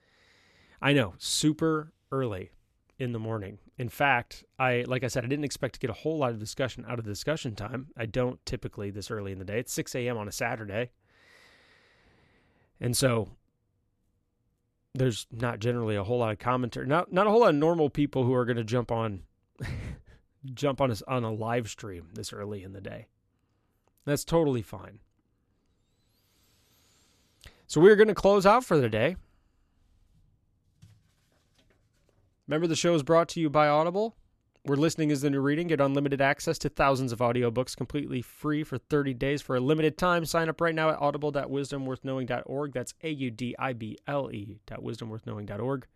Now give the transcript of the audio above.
I know, super early in the morning. In fact, I like I said, I didn't expect to get a whole lot of discussion out of discussion time. I don't typically this early in the day. It's 6 a.m. on a Saturday. And so there's not generally a whole lot of commentary. Not not a whole lot of normal people who are going to jump on. Jump on us on a live stream this early in the day. That's totally fine. So, we are going to close out for the day. Remember, the show is brought to you by Audible. We're listening is the new reading. Get unlimited access to thousands of audiobooks completely free for 30 days for a limited time. Sign up right now at audible.wisdomworthknowing.org. That's A U D I B L E.wisdomworthknowing.org.